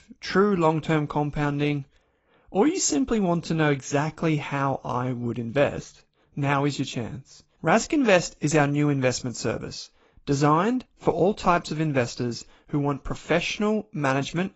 true long term compounding, or you simply want to know exactly how I would invest, now is your chance rask invest is our new investment service designed for all types of investors who want professional management